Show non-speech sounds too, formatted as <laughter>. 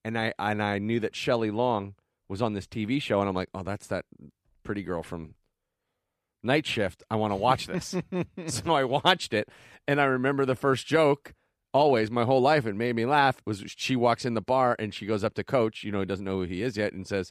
and I and I knew that Shelley Long was on this TV show and I'm like, "Oh, that's that Pretty girl from night shift. I want to watch this, <laughs> so I watched it, and I remember the first joke. Always, my whole life, and made me laugh. Was she walks in the bar and she goes up to coach? You know, he doesn't know who he is yet, and says,